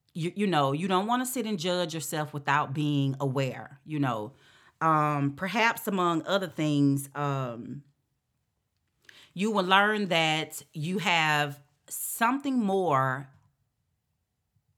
you, you know, you don't want to sit and judge yourself without being aware, you know. Um, perhaps among other things, um, you will learn that you have something more